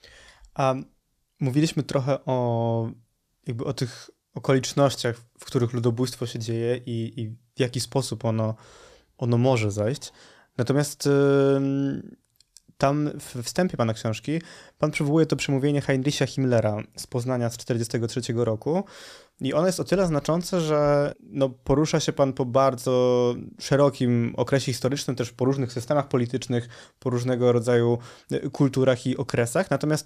A. Mówiliśmy trochę o, jakby o tych okolicznościach, w których ludobójstwo się dzieje i, i w jaki sposób ono, ono może zajść. Natomiast yy, tam w wstępie Pana książki. Pan przywołuje to przemówienie Heinricha Himmlera z poznania z 1943 roku i ono jest o tyle znaczące, że no, porusza się pan po bardzo szerokim okresie historycznym, też po różnych systemach politycznych, po różnego rodzaju kulturach i okresach.